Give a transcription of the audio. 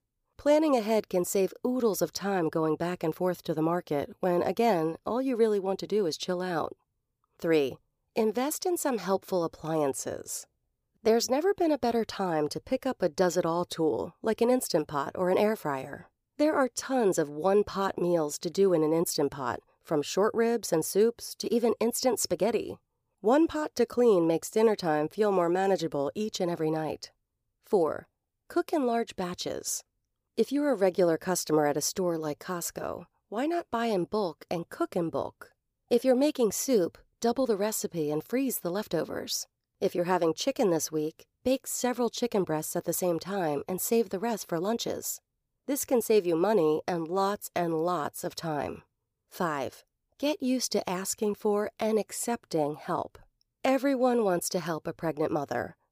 Planning ahead can save oodles of time going back and forth to the market when, again, all you really want to do is chill out. 3. Invest in some helpful appliances. There's never been a better time to pick up a does it all tool like an Instant Pot or an air fryer. There are tons of one pot meals to do in an Instant Pot, from short ribs and soups to even instant spaghetti. One pot to clean makes dinner time feel more manageable each and every night. 4. Cook in large batches. If you're a regular customer at a store like Costco, why not buy in bulk and cook in bulk? If you're making soup, double the recipe and freeze the leftovers. If you're having chicken this week, bake several chicken breasts at the same time and save the rest for lunches. This can save you money and lots and lots of time. 5. Get used to asking for and accepting help. Everyone wants to help a pregnant mother,